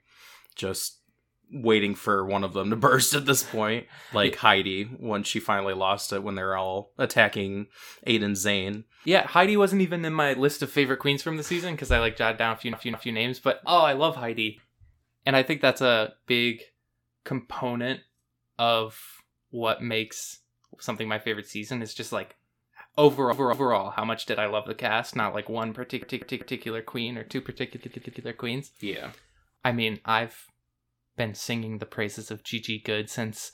just waiting for one of them to burst. At this point, like Heidi, once she finally lost it when they're all attacking Aiden Zane. Yeah, Heidi wasn't even in my list of favorite queens from the season because I like jotted down a few names, but oh, I love Heidi, and I think that's a big. Component of what makes something my favorite season is just like overall how much did I love the cast? Not like one particular queen or two particular queens, yeah. I mean, I've been singing the praises of Gigi Good since